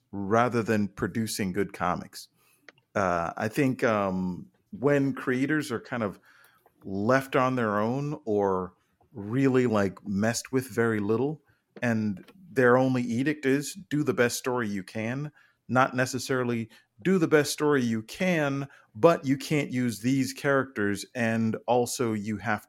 rather than producing good comics. Uh, I think um, when creators are kind of left on their own or really like messed with very little, and their only edict is do the best story you can, not necessarily do the best story you can, but you can't use these characters. And also, you have